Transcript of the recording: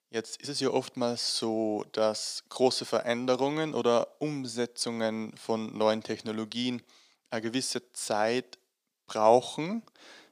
Jetzt ist es ja oftmals so, dass große Veränderungen oder Umsetzungen von neuen Technologien eine gewisse Zeit brauchen,